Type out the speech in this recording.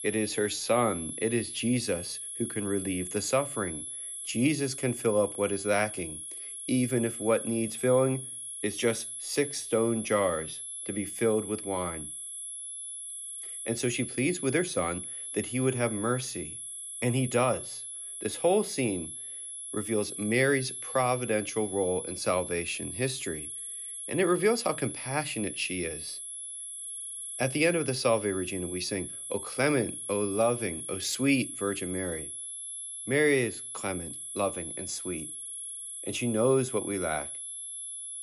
it is her son, it is Jesus who can relieve the suffering. Jesus can fill up what is lacking, even if what needs filling is just six stone jars to be filled with wine. And so she pleads with her son that he would have mercy, and he does. This whole scene. Reveals Mary's providential role in salvation history, and it reveals how compassionate she is. At the end of the Salve Regina, we sing, O Clement, O loving, O sweet Virgin Mary. Mary is Clement, loving, and sweet, and she knows what we lack.